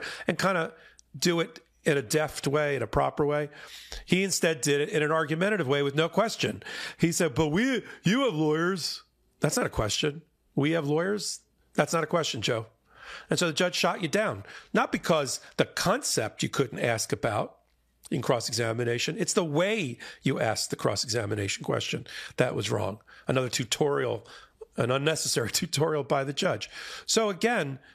and kind of do it in a deft way in a proper way he instead did it in an argumentative way with no question. He said, But we, you have lawyers. That's not a question. We have lawyers. That's not a question, Joe. And so the judge shot you down, not because the concept you couldn't ask about in cross examination, it's the way you asked the cross examination question that was wrong. Another tutorial, an unnecessary tutorial by the judge. So again,